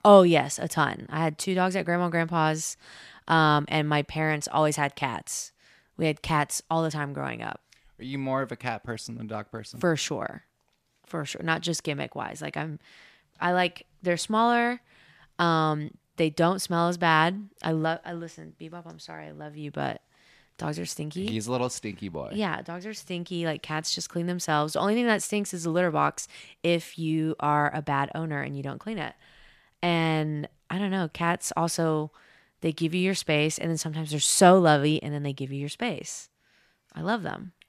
oh yes a ton i had two dogs at grandma and grandpa's um, and my parents always had cats we had cats all the time growing up are you more of a cat person than a dog person for sure for sure not just gimmick wise like i'm i like they're smaller um they don't smell as bad. I love I listen, Bebop, I'm sorry, I love you, but dogs are stinky. He's a little stinky boy. Yeah, dogs are stinky. Like cats just clean themselves. The only thing that stinks is the litter box if you are a bad owner and you don't clean it. And I don't know, cats also they give you your space and then sometimes they're so lovey and then they give you your space. I love them.